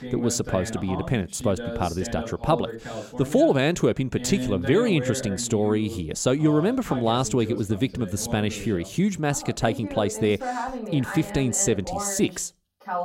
that was supposed to be independent supposed to be part of this dutch republic the fall of antwerp in particular very interesting story here so you'll remember from last week it was the victim of the spanish fury huge massacre taking place there in 1576